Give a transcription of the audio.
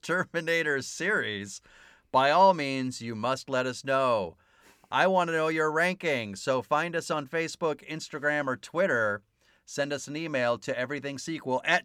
Terminator series, by all means, you must let us know. I want to know your ranking. So find us on Facebook, Instagram, or Twitter. Send us an email to everythingsequel at